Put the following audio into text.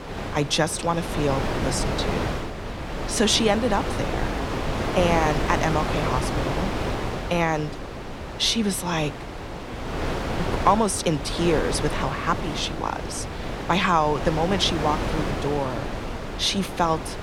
i just want to feel listened to so she ended up there and at mlk hospital and she was like almost in tears with how happy she was by how the moment she walked through the door she felt